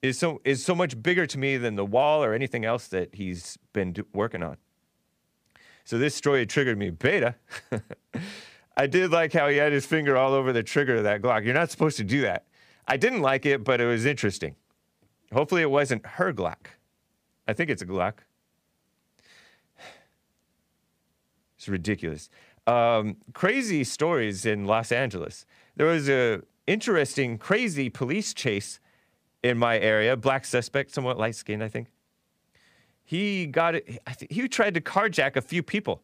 is so, is so much bigger to me than the wall or anything else that he's been do- working on. So, this story triggered me. Beta. I did like how he had his finger all over the trigger of that Glock. You're not supposed to do that. I didn't like it, but it was interesting. Hopefully, it wasn't her Glock. I think it's a Glock. It's ridiculous. Um, crazy stories in Los Angeles. There was an interesting, crazy police chase in my area. Black suspect, somewhat light skinned, I think. He, got it. he tried to carjack a few people.